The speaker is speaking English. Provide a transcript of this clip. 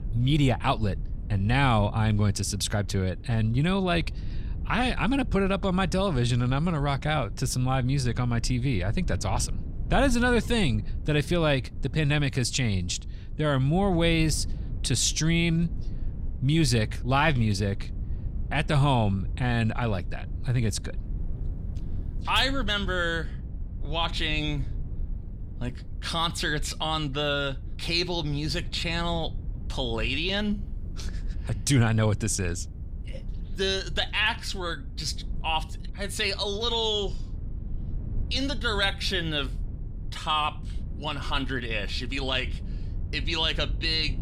media outlet and now I'm going to subscribe to it. And you know, like I, I'm going to put it up on my television and I'm going to rock out to some live music on my TV. I think that's awesome. That is another thing that I feel like the pandemic has changed. There are more ways to stream music, live music at the home. And I like that. I think it's good i remember watching like concerts on the cable music channel palladian i do not know what this is the The acts were just off i'd say a little in the direction of top 100-ish if you like it'd be like a big